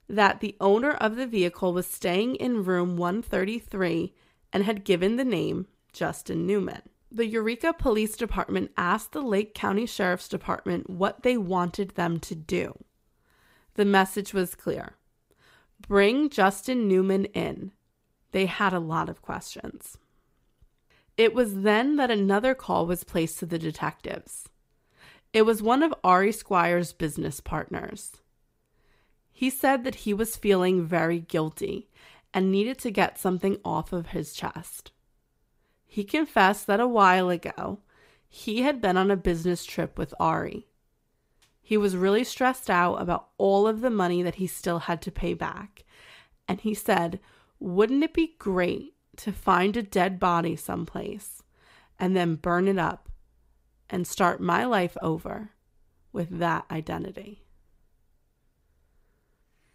That the owner of the vehicle was staying in room 133 and had given the name Justin Newman. The Eureka Police Department asked the Lake County Sheriff's Department what they wanted them to do. The message was clear bring Justin Newman in. They had a lot of questions. It was then that another call was placed to the detectives. It was one of Ari Squire's business partners. He said that he was feeling very guilty and needed to get something off of his chest. He confessed that a while ago he had been on a business trip with Ari. He was really stressed out about all of the money that he still had to pay back, and he said, Wouldn't it be great to find a dead body someplace and then burn it up and start my life over with that identity?